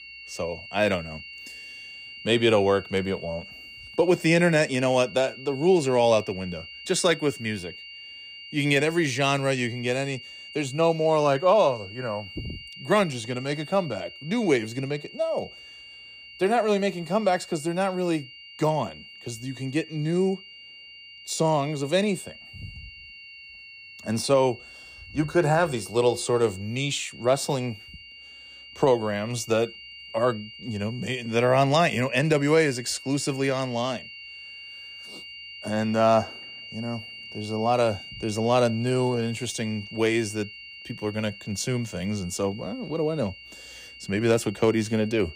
so i don't know. maybe it'll work. maybe it won't. But with the internet, you know what? That the rules are all out the window. Just like with music. You can get every genre, you can get any. There's no more like, oh, you know, grunge is gonna make a comeback. New Wave is gonna make it. No. They're not really making comebacks because they're not really gone. Because you can get new songs of anything. And so you could have these little sort of niche wrestling programs that are you know may, that are online you know NWA is exclusively online and uh you know there's a lot of there's a lot of new and interesting ways that people are going to consume things and so well, what do I know so maybe that's what Cody's going to do